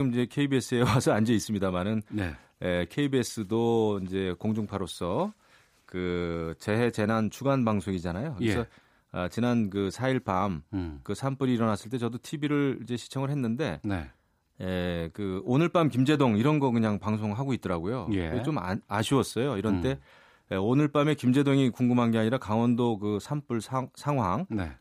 이제 KBS에 와서 앉아 있습니다만은 네. 예, KBS도 이제 공중파로서 그 재해 재난 주간 방송이잖아요. 그래서 예. 아, 지난 그4일밤그 음. 산불이 일어났을 때 저도 티비를 이제 시청을 했는데, 네. 에그 오늘 밤 김재동 이런 거 그냥 방송하고 있더라고요. 예. 좀 아, 아쉬웠어요. 이런 음. 때 에, 오늘 밤에 김재동이 궁금한 게 아니라 강원도 그 산불 상, 상황, 네.